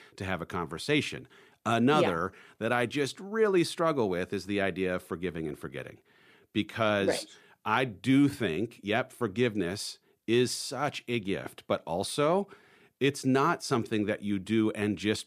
to have a conversation another yeah. that i just really struggle with is the idea of forgiving and forgetting because right. i do think yep forgiveness is such a gift but also it's not something that you do and just